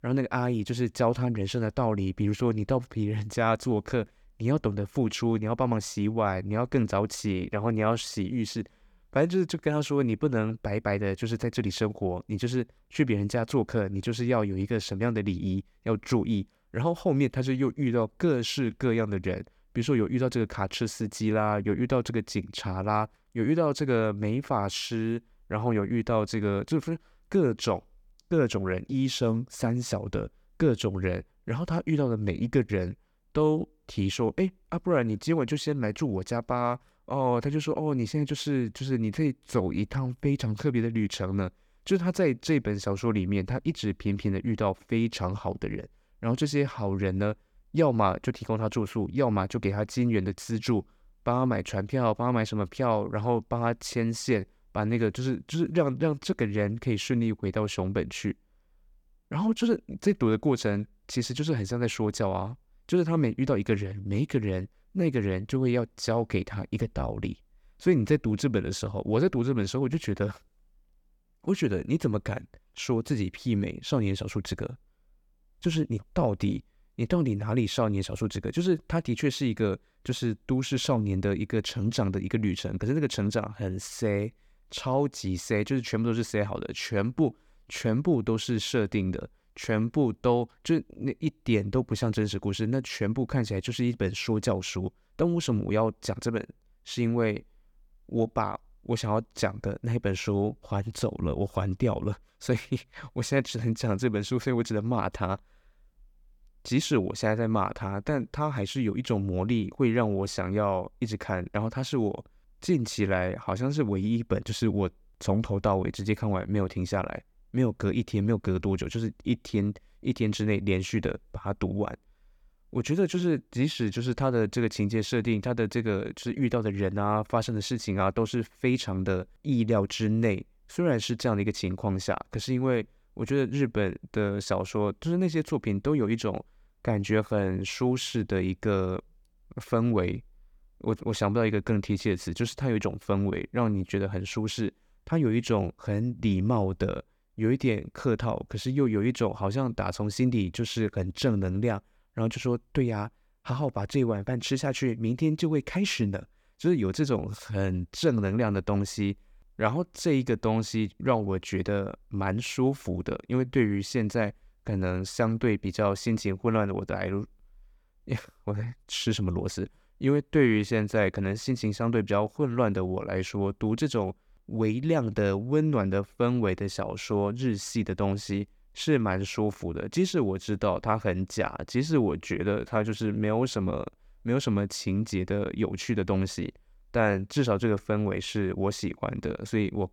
然后那个阿姨就是教他人生的道理。比如说，你到别人家做客，你要懂得付出，你要帮忙洗碗，你要更早起，然后你要洗浴室，反正就是就跟他说，你不能白白的就是在这里生活，你就是去别人家做客，你就是要有一个什么样的礼仪要注意。然后后面他就又遇到各式各样的人，比如说有遇到这个卡车司机啦，有遇到这个警察啦，有遇到这个美法师，然后有遇到这个就是不是。各种各种人，医生、三小的，各种人。然后他遇到的每一个人都提说：“哎阿布然你今晚就先来住我家吧。”哦，他就说：“哦，你现在就是就是你可以走一趟非常特别的旅程呢。”就是他在这本小说里面，他一直频频的遇到非常好的人。然后这些好人呢，要么就提供他住宿，要么就给他金元的资助，帮他买船票，帮他买什么票，然后帮他牵线。把那个就是就是让让这个人可以顺利回到熊本去，然后就是在读的过程，其实就是很像在说教啊。就是他每遇到一个人，每一个人，那个人就会要教给他一个道理。所以你在读这本的时候，我在读这本的时候，我就觉得，我觉得你怎么敢说自己媲美《少年小说之歌》？就是你到底你到底哪里《少年小说之歌》？就是他的确是一个就是都市少年的一个成长的一个旅程，可是那个成长很塞超级塞，就是全部都是塞好的，全部、全部都是设定的，全部都就那一点都不像真实故事，那全部看起来就是一本说教书。但为什么我要讲这本？是因为我把我想要讲的那本书还走了，我还掉了，所以我现在只能讲这本书，所以我只能骂他。即使我现在在骂他，但他还是有一种魔力，会让我想要一直看。然后他是我。近起来好像是唯一一本，就是我从头到尾直接看完，没有停下来，没有隔一天，没有隔多久，就是一天一天之内连续的把它读完。我觉得就是即使就是他的这个情节设定，他的这个就是遇到的人啊，发生的事情啊，都是非常的意料之内。虽然是这样的一个情况下，可是因为我觉得日本的小说，就是那些作品都有一种感觉很舒适的一个氛围。我我想不到一个更贴切的词，就是它有一种氛围，让你觉得很舒适。它有一种很礼貌的，有一点客套，可是又有一种好像打从心底就是很正能量。然后就说：“对呀，好好把这一碗饭吃下去，明天就会开始呢。”就是有这种很正能量的东西。然后这一个东西让我觉得蛮舒服的，因为对于现在可能相对比较心情混乱的我来的 L...，我在吃什么螺丝？因为对于现在可能心情相对比较混乱的我来说，读这种微量的、温暖的氛围的小说，日系的东西是蛮舒服的。即使我知道它很假，即使我觉得它就是没有什么、没有什么情节的有趣的东西，但至少这个氛围是我喜欢的。所以，我